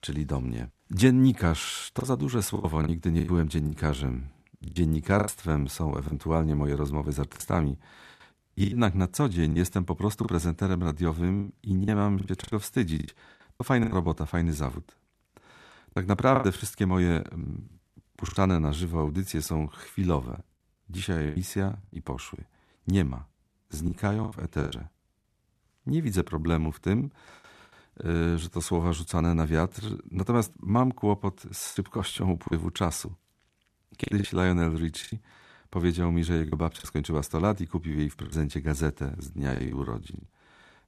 czyli do mnie. Dziennikarz to za duże słowo nigdy nie byłem dziennikarzem. Dziennikarstwem są ewentualnie moje rozmowy z artystami. Jednak na co dzień jestem po prostu prezenterem radiowym i nie mam się czego wstydzić. To fajna robota, fajny zawód. Tak naprawdę, wszystkie moje puszczane na żywo audycje są chwilowe. Dzisiaj emisja i poszły. Nie ma. Znikają w eterze. Nie widzę problemu w tym, że to słowa rzucane na wiatr. Natomiast mam kłopot z szybkością upływu czasu. Kiedyś Lionel Richie. Powiedział mi, że jego babcia skończyła 100 lat i kupił jej w prezencie gazetę z dnia jej urodzin.